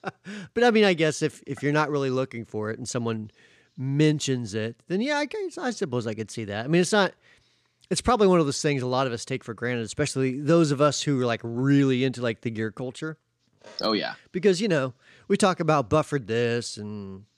but I mean, I guess if if you're not really looking for it and someone mentions it, then yeah, I, guess, I suppose I could see that. I mean, it's not, it's probably one of those things a lot of us take for granted, especially those of us who are like really into like the gear culture. Oh, yeah. Because, you know, we talk about buffered this and,